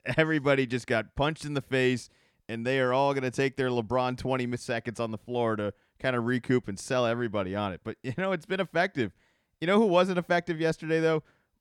everybody just got punched in the face, and they are all gonna take their LeBron twenty seconds on the floor to kind of recoup and sell everybody on it. But you know it's been effective. You know who wasn't effective yesterday though?